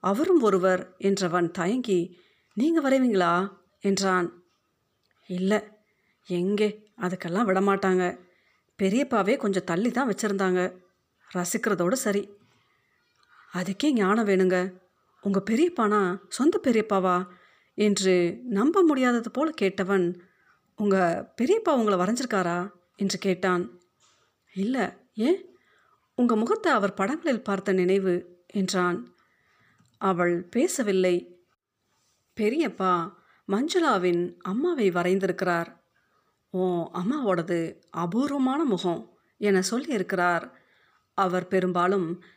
அவரும் ஒருவர் என்றவன் தயங்கி நீங்க வரைவீங்களா என்றான் இல்லை எங்கே அதுக்கெல்லாம் விடமாட்டாங்க பெரியப்பாவே கொஞ்சம் தள்ளி தான் வச்சுருந்தாங்க ரசிக்கிறதோடு சரி அதுக்கே ஞானம் வேணுங்க உங்கள் பெரியப்பானா சொந்த பெரியப்பாவா என்று நம்ப முடியாதது போல கேட்டவன் உங்க பெரியப்பா உங்களை வரைஞ்சிருக்காரா என்று கேட்டான் இல்லை ஏன் உங்கள் முகத்தை அவர் படங்களில் பார்த்த நினைவு என்றான் அவள் பேசவில்லை பெரியப்பா மஞ்சுளாவின் அம்மாவை வரைந்திருக்கிறார் ஓ அம்மாவோடது அபூர்வமான முகம் என சொல்லியிருக்கிறார் அவர் பெரும்பாலும்